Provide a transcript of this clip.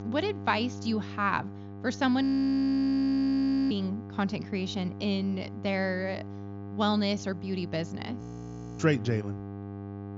what advice do you have for someone avoiding content creation in their wellness or beauty business? straight, Jalen.